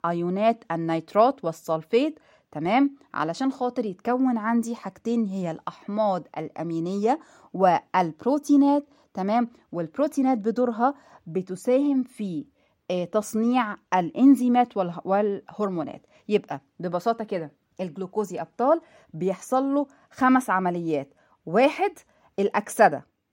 ايونات النيترات والسلفيت تمام علشان خاطر يتكون عندي حاجتين هي الاحماض الامينيه والبروتينات تمام والبروتينات بدورها بتساهم في تصنيع الانزيمات والهرمونات يبقى ببساطه كده الجلوكوز ابطال بيحصل له خمس عمليات واحد الاكسده